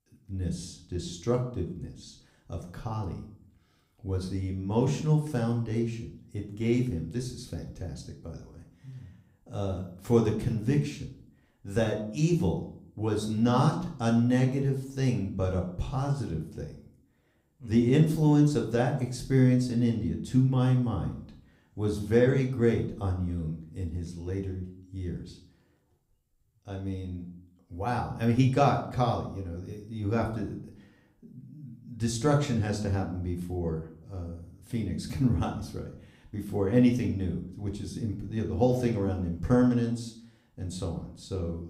destructiveness of Kali was the emotional foundation it gave him. This is fantastic, by the way, mm-hmm. uh, for the conviction that evil was not a negative thing but a positive thing. Mm-hmm. The influence of that experience in India, to my mind, was very great on Jung in his later years. I mean, wow! I mean, he got Kali. You know, it, you have to destruction has to happen before uh, Phoenix can rise, right? Before anything new, which is imp, you know, the whole thing around impermanence and so on. So,